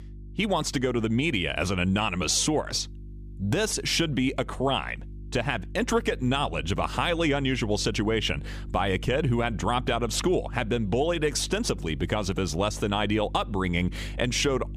he wants to go to the media as an anonymous source. This should be a crime. To have intricate knowledge of a highly unusual situation by a kid who had dropped out of school, had been bullied extensively because of his less than ideal upbringing, and showed